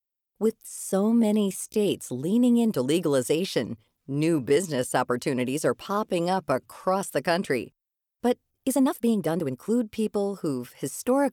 With so many states leaning into legalization, new business opportunities are popping up across the country but is enough being done to include people who've